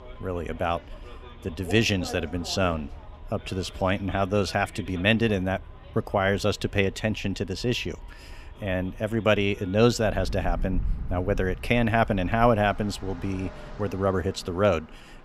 really about the divisions that have been sown up to this point and how those have to be mended, and that requires us to pay attention to this issue. And everybody knows that has to happen now. Whether it can happen and how it happens will be where the rubber hits the road.